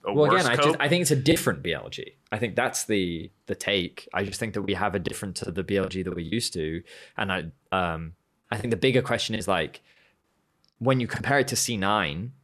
a well worse again. I, cope. Just, I think it's a different BLG. I think that's the the take. I just think that we have a different to the BLG that we are used to. And I um I think the bigger question is like when you compare it to C9.